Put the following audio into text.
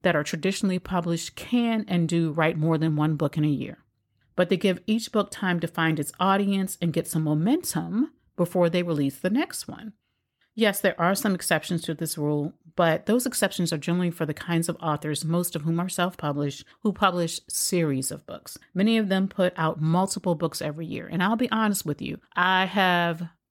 that are traditionally published can and do write more than one book in a year. But they give each book time to find its audience and get some momentum before they release the next one. Yes, there are some exceptions to this rule, but those exceptions are generally for the kinds of authors, most of whom are self published, who publish series of books. Many of them put out multiple books every year. And I'll be honest with you, I have